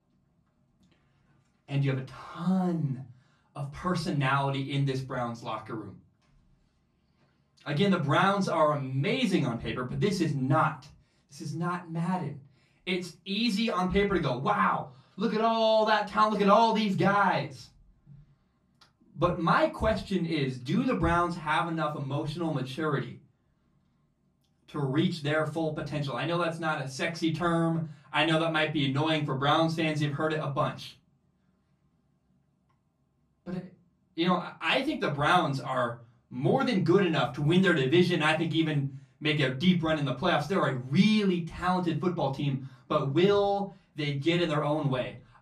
And you have a ton of personality in this Browns locker room. Again, the Browns are amazing on paper, but this is not. This is not Madden. It's easy on paper to go, wow, look at all that talent. Look at all these guys. But my question is do the Browns have enough emotional maturity to reach their full potential? I know that's not a sexy term. I know that might be annoying for Browns fans. You've heard it a bunch. But, it, you know, I think the Browns are. More than good enough to win their division, I think, even make a deep run in the playoffs. They're a really talented football team, but will they get in their own way?